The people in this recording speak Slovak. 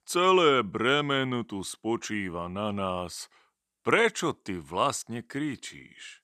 Celé bremenu tu spočíva na nás. Prečo ty vlastne kričíš?